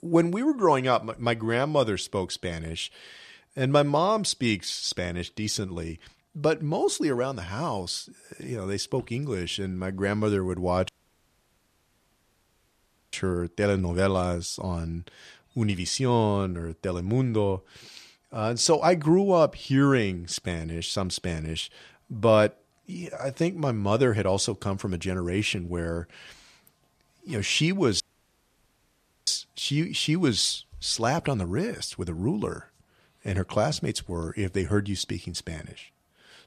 when we were growing up, my grandmother spoke Spanish, and my mom speaks Spanish decently, but mostly around the house, you know, they spoke English, and my grandmother would watch her telenovelas on Univision or Telemundo. Uh, and so I grew up hearing Spanish, some Spanish, but yeah, I think my mother had also come from a generation where you know she was she she was slapped on the wrist with a ruler, and her classmates were if they heard you speaking Spanish,